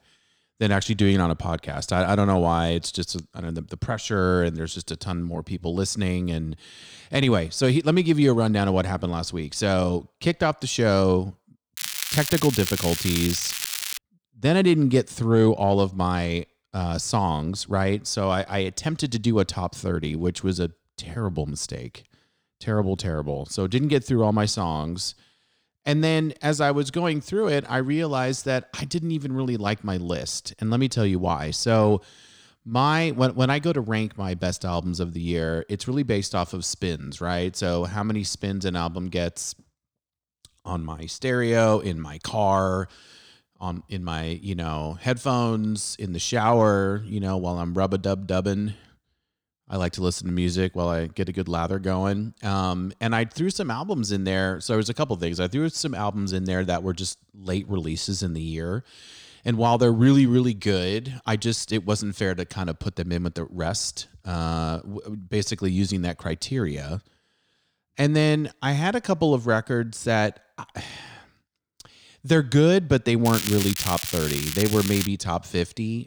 Than actually doing it on a podcast. I, I don't know why. It's just I don't know, the, the pressure, and there's just a ton more people listening. And anyway, so he, let me give you a rundown of what happened last week. So kicked off the show, technical difficulties. Then I didn't get through all of my uh, songs. Right. So I, I attempted to do a top thirty, which was a terrible mistake. Terrible, terrible. So didn't get through all my songs and then as i was going through it i realized that i didn't even really like my list and let me tell you why so my when, when i go to rank my best albums of the year it's really based off of spins right so how many spins an album gets on my stereo in my car on in my you know headphones in the shower you know while i'm rub-a-dubbing I like to listen to music while I get a good lather going. Um, and I threw some albums in there. So there was a couple of things. I threw some albums in there that were just late releases in the year. And while they're really, really good, I just, it wasn't fair to kind of put them in with the rest, uh, basically using that criteria. And then I had a couple of records that. I, they're good, but they weren't really top thirty. They were maybe top fifty.